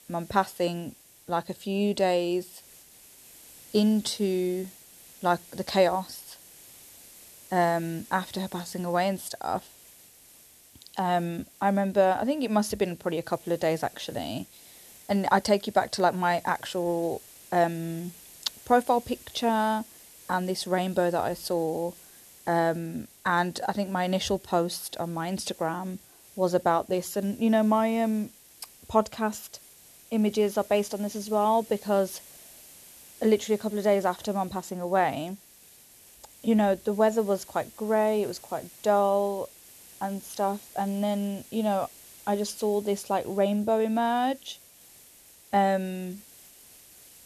mum passing like a few days into like the chaos um after her passing away and stuff. Um, I remember, I think it must have been probably a couple of days actually. And I take you back to like my actual um, profile picture and this rainbow that I saw. Um, and I think my initial post on my Instagram was about this. And, you know, my um, podcast images are based on this as well because literally a couple of days after mom passing away, you know, the weather was quite grey, it was quite dull and stuff and then you know i just saw this like rainbow emerge um